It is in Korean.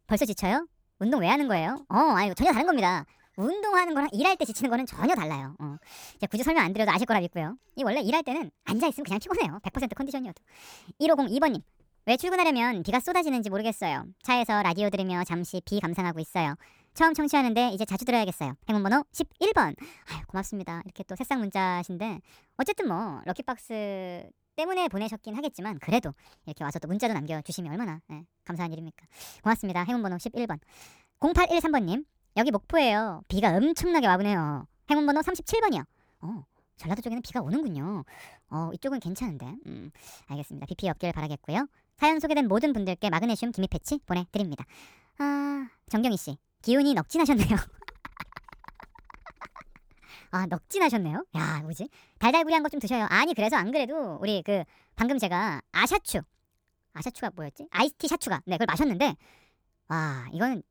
벌써 지쳐요? 운동 왜 하는 거예요? 어, 아니 전혀 다른 겁니다. 운동하는 거랑 일할 때 지치는 거는 전혀 달라요. 어, 이제 굳이 설명 안 드려도 아실 거라 믿고요. 이 원래 일할 때는 앉아 있으면 그냥 피곤해요. 100% 컨디션이어도. 1502번님 왜 출근하려면 비가 쏟아지는지 모르겠어요. 차에서 라디오 들으며 잠시 비 감상하고 있어요. 처음 청취하는데 이제 자주 들어야겠어요. 행운번호 11번. 아유 고맙습니다. 이렇게 또 새싹 문자신데 어쨌든 뭐 럭키박스 때문에 보내셨긴 하겠지만 그래도 이렇게 와서 또 문자도 남겨 주시면 얼마나 네, 감사한 일입니까? 고맙습니다. 행운 번호 11번 0813번 님 여기 목포에요. 비가 엄청나게 와보네요. 행운 번호 37번이요. 어 전라도 쪽에는 비가 오는군요. 어, 이쪽은 괜찮은데. 음, 알겠습니다. BP 없길 바라겠고요 사연 소개된 모든 분들께 마그네슘 기미패치 보내드립니다. 아, 정경희씨. 기운이 넉진하셨네요. 아, 넉진하셨네요. 야, 뭐지? 달달구리한 거좀 드셔요. 아니, 그래서 안 그래도 우리 그 방금 제가 아샤추. 아샤추가 뭐였지? 아이스티 샤추가. 네, 그걸 마셨는데, 와, 이거는